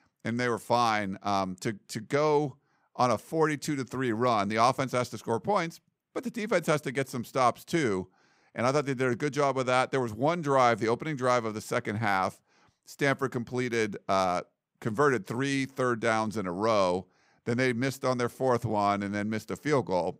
and they were fine um, to, to go on a 42 to 3 run the offense has to score points but the defense has to get some stops too and I thought they did a good job with that. There was one drive, the opening drive of the second half. Stanford completed, uh, converted three third downs in a row. Then they missed on their fourth one and then missed a field goal.